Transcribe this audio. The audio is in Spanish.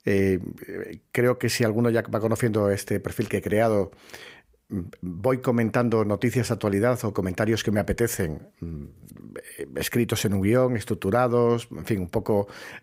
Eh, creo que si alguno ya va conociendo este perfil que he creado. Voy comentando noticias de actualidad o comentarios que me apetecen, escritos en un guión, estructurados, en fin, un poco